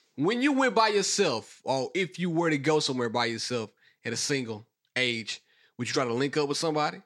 when you went by yourself or if you were to go somewhere by yourself at a single age, would you try to link up with somebody?